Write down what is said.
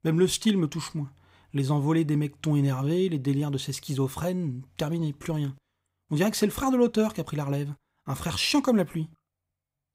Même le style me touche moins. Les envolées des mectons énervés, les délires de ses schizophrènes, terminent plus rien. On dirait que c'est le frère de l'auteur qui a pris la relève. Un frère chiant comme la pluie.